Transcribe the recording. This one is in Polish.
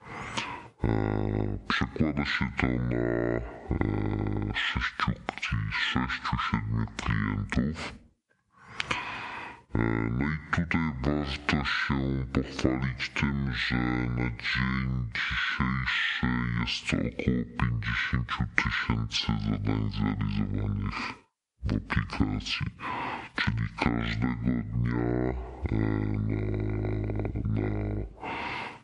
Przekłada się to na 6-7 klientów. No i tutaj warto się pochwalić tym, że na dzień dzisiejszy jest to około 50 tysięcy zadań zrealizowanych w aplikacji. Czyli każdego dnia na, na,